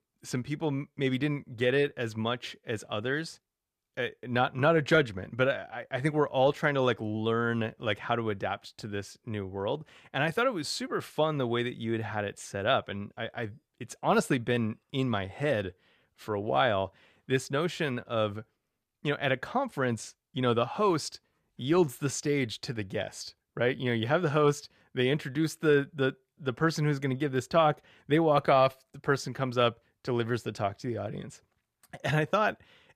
some people maybe didn't get it as much as others uh, not, not a judgment, but I, I think we're all trying to like learn like how to adapt to this new world. And I thought it was super fun the way that you had had it set up. And I, I've, it's honestly been in my head for a while. This notion of, you know, at a conference, you know, the host yields the stage to the guest, right? You know, you have the host, they introduce the the the person who's going to give this talk. They walk off. The person comes up, delivers the talk to the audience, and I thought.